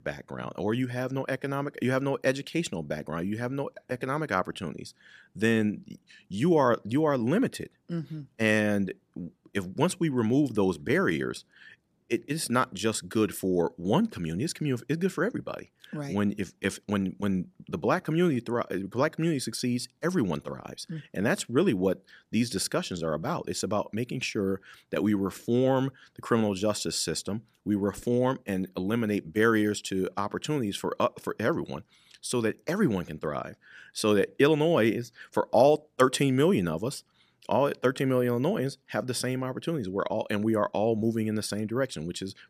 background or you have no economic you have no educational background you have no economic opportunities then you are you are limited mm-hmm. and if once we remove those barriers it's not just good for one community it's good for everybody right. when if, if when, when the black community the thri- black community succeeds everyone thrives mm-hmm. and that's really what these discussions are about. It's about making sure that we reform the criminal justice system we reform and eliminate barriers to opportunities for uh, for everyone so that everyone can thrive so that Illinois is for all 13 million of us, all 13 million Illinoisans have the same opportunities. We're all, and we are all moving in the same direction, which is